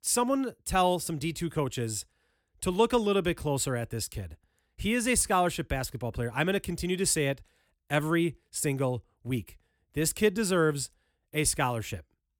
Someone tell some D two coaches to look a little bit closer at this kid. He is a scholarship basketball player. I'm going to continue to say it. Every single week, this kid deserves a scholarship.